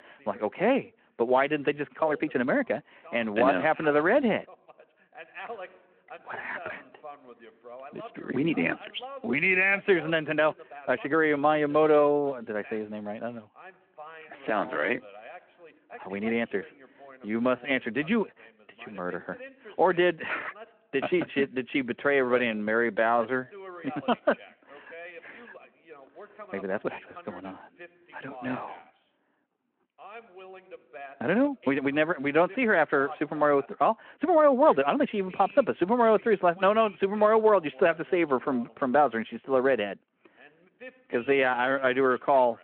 I'm like, "Okay, but why didn't they just call her Peach in America? And I what know. happened to the redhead?" What happened? Mystery. We need answers. We need answers in Nintendo. Uh, Shigeru Miyamoto, did I say his name right? I don't know. That sounds right. We need answers. You must answer. Did you did you murder her, or did did she, she did she betray everybody and marry Bowser? You know? Maybe that's what actually was going on. I don't know. I don't know. We, we never we don't see her after Super Mario. 3. Oh, Super Mario World. I don't think she even pops up. But Super Mario is last. No, no, Super Mario World. You still have to save her from from Bowser, and she's still a redhead. Because yeah, I, I do recall.